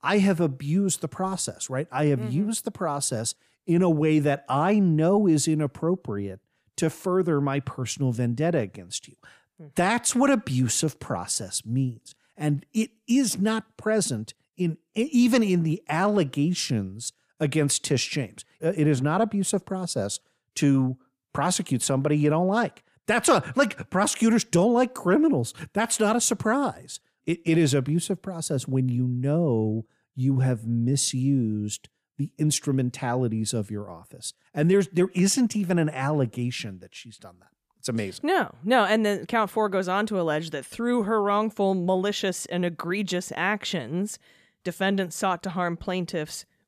I have abused the process, right? I have mm-hmm. used the process in a way that I know is inappropriate to further my personal vendetta against you. Mm-hmm. That's what abusive process means. And it is not present in even in the allegations against Tish James. It is not abusive process to prosecute somebody you don't like. That's a, like prosecutors don't like criminals. That's not a surprise. It, it is abusive process when you know you have misused the instrumentalities of your office and there there isn't even an allegation that she's done that it's amazing no no and then count four goes on to allege that through her wrongful malicious and egregious actions defendants sought to harm plaintiffs